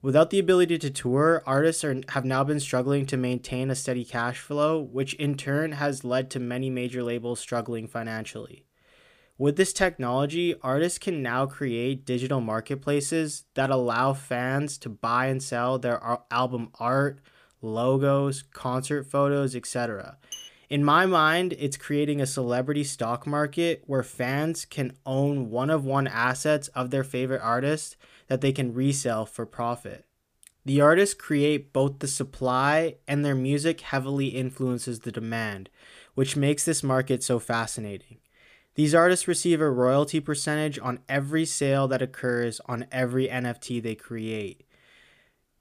without the ability to tour artists are, have now been struggling to maintain a steady cash flow which in turn has led to many major labels struggling financially with this technology artists can now create digital marketplaces that allow fans to buy and sell their album art logos concert photos etc in my mind it's creating a celebrity stock market where fans can own one of one assets of their favorite artist that they can resell for profit. The artists create both the supply and their music heavily influences the demand, which makes this market so fascinating. These artists receive a royalty percentage on every sale that occurs on every NFT they create.